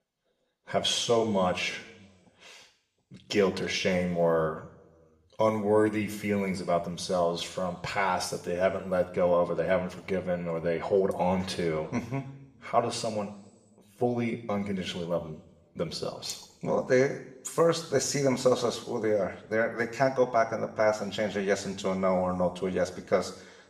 Have so much guilt or shame or unworthy feelings about themselves from past that they haven't let go of or they haven't forgiven or they hold on to mm-hmm. how does someone fully unconditionally love them- themselves? Well they first they see themselves as who they are. They're, they can't go back in the past and change a yes into a no or a no to a yes because